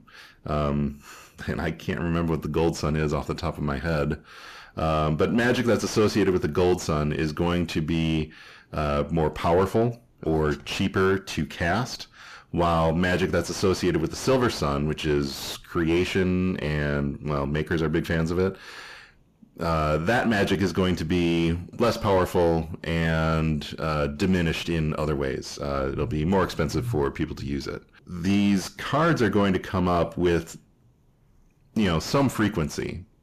um, and I can't remember what the gold sun is off the top of my head. Um, but magic that's associated with the gold sun is going to be uh, more powerful or cheaper to cast while magic that's associated with the silver sun which is creation and well makers are big fans of it uh, that magic is going to be less powerful and uh, diminished in other ways uh, it'll be more expensive for people to use it these cards are going to come up with you know some frequency